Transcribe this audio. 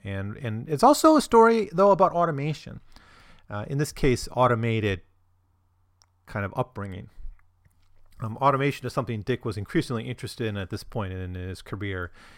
And, and it's also a story though about automation. Uh, in this case, automated kind of upbringing. Um, automation is something Dick was increasingly interested in at this point in his career. In